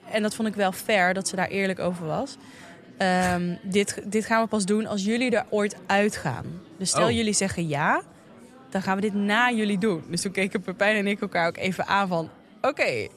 en dat vond ik wel fair dat ze daar eerlijk over was. Um, dit, dit gaan we pas doen als jullie er ooit uitgaan. Dus stel oh. jullie zeggen ja, dan gaan we dit na jullie doen. Dus toen keken Pepijn en ik elkaar ook even aan van, oké, okay,